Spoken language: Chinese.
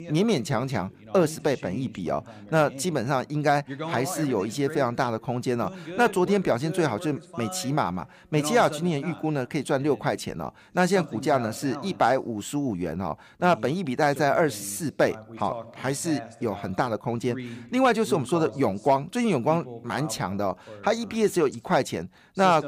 ，勉勉强强。二十倍本一比哦，那基本上应该还是有一些非常大的空间哦。那昨天表现最好就是美骑马嘛，美骑马、啊、今年预估呢可以赚六块钱哦，那现在股价呢是一百五十五元哦，那本一比大概在二十四倍，好还是有很大的空间。另外就是我们说的永光，最近永光蛮强的哦，它一毕业只有一块钱，那